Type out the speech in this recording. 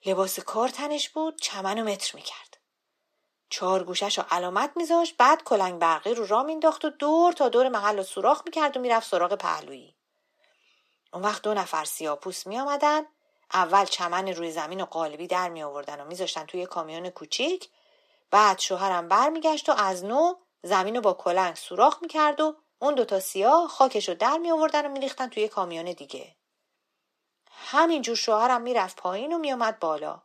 لباس کار تنش بود چمن و متر میکرد چهار گوشش رو علامت میذاشت بعد کلنگ برقی رو را مینداخت و دور تا دور محل رو سوراخ میکرد و میرفت سراغ پهلویی اون وقت دو نفر سیاپوس میآمدند اول چمن روی زمین و قالبی در می و میذاشتن توی کامیون کوچیک بعد شوهرم برمیگشت و از نو زمین با کلنگ سوراخ میکرد و اون دو تا سیاه خاکش رو در میآوردن و میریختن توی کامیون دیگه همین شوهرم میرفت پایین و میامد بالا.